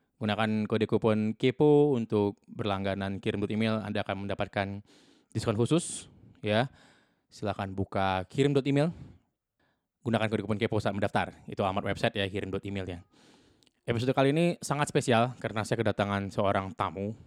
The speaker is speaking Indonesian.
Gunakan kode kupon Kepo untuk berlangganan Kirim email. Anda akan mendapatkan diskon khusus. Ya, silakan buka Kirim email gunakan kode kupon kepo saat mendaftar. Itu amat website ya, kirim email ya. Episode kali ini sangat spesial karena saya kedatangan seorang tamu